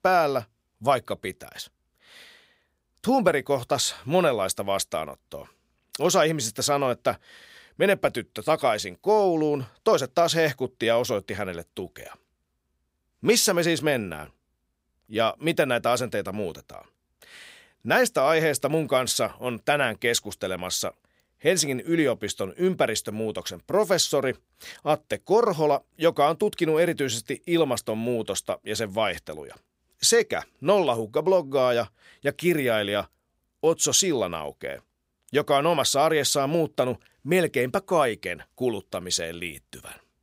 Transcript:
päällä, vaikka pitäisi. Thunberg kohtasi monenlaista vastaanottoa. Osa ihmisistä sanoi, että menepä tyttö takaisin kouluun, toiset taas hehkutti ja osoitti hänelle tukea. Missä me siis mennään? Ja miten näitä asenteita muutetaan? Näistä aiheista mun kanssa on tänään keskustelemassa Helsingin yliopiston ympäristömuutoksen professori Atte Korhola, joka on tutkinut erityisesti ilmastonmuutosta ja sen vaihteluja. Sekä Nollahukka-bloggaaja ja kirjailija Otso Sillanaukee, joka on omassa arjessaan muuttanut melkeinpä kaiken kuluttamiseen liittyvän.